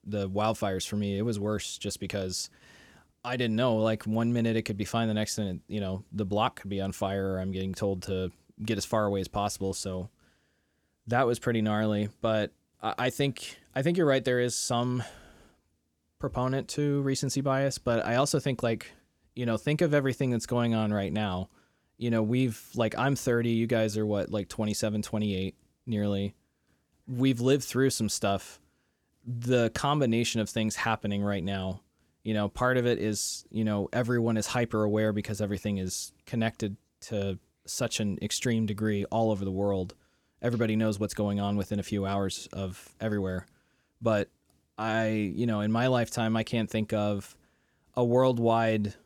the wildfires for me, it was worse just because. I didn't know. Like one minute it could be fine, the next minute, you know, the block could be on fire, or I'm getting told to get as far away as possible. So that was pretty gnarly. But I think I think you're right, there is some proponent to recency bias. But I also think like, you know, think of everything that's going on right now. You know, we've like I'm 30, you guys are what, like 27, 28 nearly. We've lived through some stuff. The combination of things happening right now. You know, part of it is, you know, everyone is hyper aware because everything is connected to such an extreme degree all over the world. Everybody knows what's going on within a few hours of everywhere. But I, you know, in my lifetime, I can't think of a worldwide